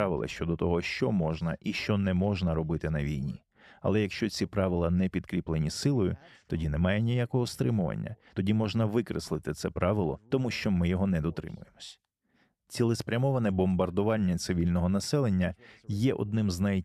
щодо того, що можна і що не можна робити на війні. Але якщо ці правила не підкріплені силою, тоді немає ніякого стримування, тоді можна викреслити це правило, тому що ми його не дотримуємось. Цілеспрямоване бомбардування цивільного населення є одним з